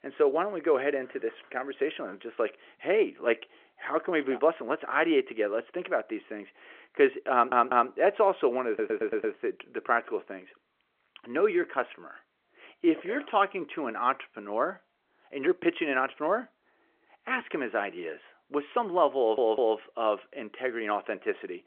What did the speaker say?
And so, why don't we go ahead into this conversation and just like, hey, like. How can we be yeah. blessing? Let's ideate together. Let's think about these things, because um, that's also one of the, th- the practical things. Know your customer. If okay. you're talking to an entrepreneur and you're pitching an entrepreneur, ask him his ideas with some level of of integrity and authenticity.